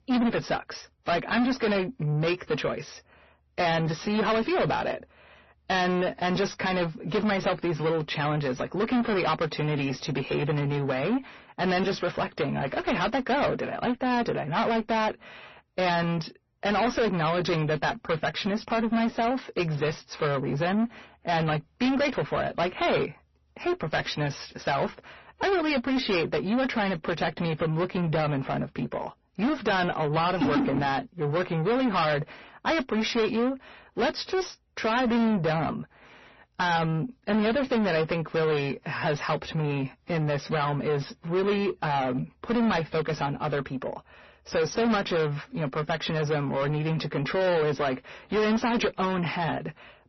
even if it sucks like i'm just going to make the choice and see how i feel about it and and just kind of give myself these little challenges like looking for the opportunities to behave in a new way and then just reflecting like okay how'd that go did i like that did i not like that and and also acknowledging that that perfectionist part of myself exists for a reason and like being grateful for it like hey hey perfectionist self i really appreciate that you are trying to protect me from looking dumb in front of people you've done a lot of work in that you're working really hard i appreciate you let's just try being dumb um, and the other thing that i think really has helped me in this realm is really um, putting my focus on other people so so much of, you know, perfectionism or needing to control is like you're inside your own head.